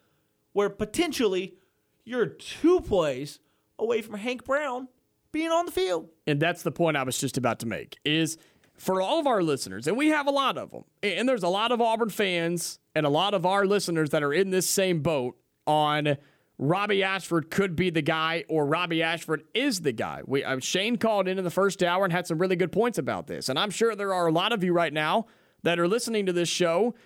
where potentially. You're two plays away from Hank Brown being on the field. And that's the point I was just about to make, is for all of our listeners, and we have a lot of them, and there's a lot of Auburn fans and a lot of our listeners that are in this same boat on Robbie Ashford could be the guy," or Robbie Ashford is the guy. We, Shane called in in the first hour and had some really good points about this, and I'm sure there are a lot of you right now that are listening to this show